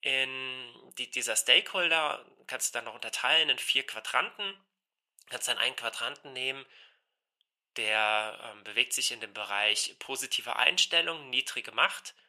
in die, dieser Stakeholder kannst du dann noch unterteilen in vier Quadranten kannst dann einen Quadranten nehmen der äh, bewegt sich in dem Bereich positive Einstellung niedrige Macht